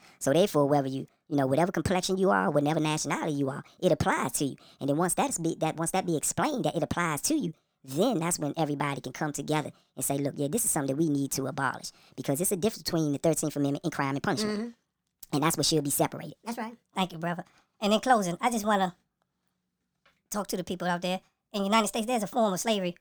So therefore, whether you, you know, whatever complexion you are, whatever nationality you are, it applies to you. And then once that's be that once that be explained that it applies to you, then that's when everybody can come together and say, look, yeah, this is something that we need to abolish. Because it's a difference between the Thirteenth Amendment and crime and punishment. Mm-hmm. And that's what should be separated. That's right. Thank you, brother. And in closing, I just want to talk to the people out there. In the United States, there's a form of slavery